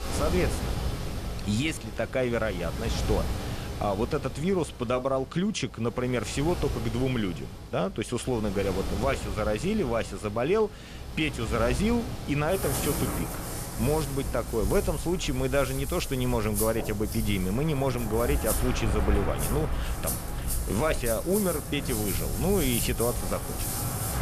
Соответственно, есть ли такая вероятность, что вот этот вирус подобрал ключик, например, всего только к двум людям? Да? То есть, условно говоря, вот Васю заразили, Вася заболел, Петю заразил, и на этом все тупик. Может быть такое. В этом случае мы даже не то, что не можем говорить об эпидемии, мы не можем говорить о случае заболевания. Ну, там, Вася умер, Петя выжил. Ну, и ситуация